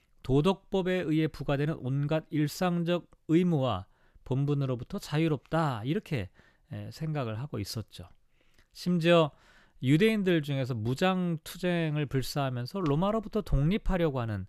도덕법에 의해 부과되는 온갖 일상적 의무와 본분으로부터 자유롭다. 이렇게 생각을 하고 있었죠. 심지어 유대인들 중에서 무장투쟁을 불사하면서 로마로부터 독립하려고 하는